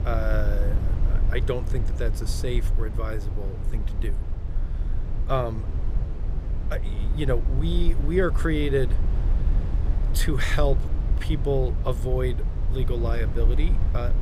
I don't think that that's a safe or advisable thing to do. Um, I, you know, we we are created to help people avoid legal liability